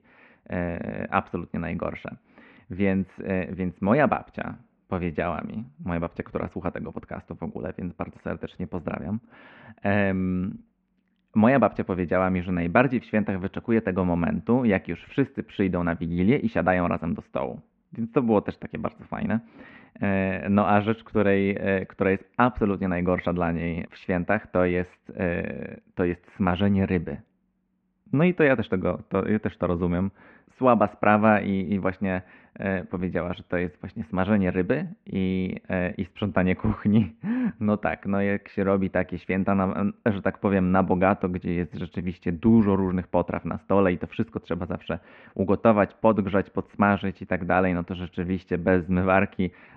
e, absolutnie najgorsze. Więc, e, więc moja babcia, Powiedziała mi, moja babcia, która słucha tego podcastu w ogóle, więc bardzo serdecznie pozdrawiam. Um, moja babcia powiedziała mi, że najbardziej w świętach wyczekuje tego momentu, jak już wszyscy przyjdą na wigilię i siadają razem do stołu. Więc to było też takie bardzo fajne. E, no a rzecz, której, e, która jest absolutnie najgorsza dla niej w świętach, to jest, e, to jest smażenie ryby. No, i to ja też tego to, ja też to rozumiem. Słaba sprawa, i, i właśnie e, powiedziała, że to jest właśnie smażenie ryby i, e, i sprzątanie kuchni. No tak, no jak się robi takie święta, na, że tak powiem, na bogato, gdzie jest rzeczywiście dużo różnych potraw na stole, i to wszystko trzeba zawsze ugotować, podgrzać, podsmażyć i tak dalej, no to rzeczywiście bez zmywarki